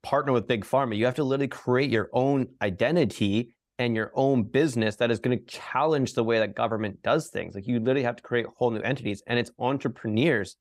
partner with big pharma you have to literally create your own identity and your own business that is going to challenge the way that government does things like you literally have to create whole new entities and it's entrepreneurs